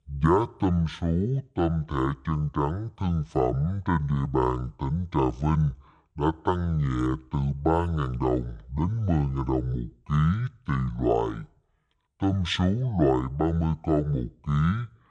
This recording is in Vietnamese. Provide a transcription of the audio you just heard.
Giá tâm số tâm thẻ chân trắng thương phẩm trên địa bàn tỉnh Trà Vinh đã tăng nhẹ từ 3.000 đồng đến 10.000 đồng một ký tùy loại. Tâm số loại 30 con một ký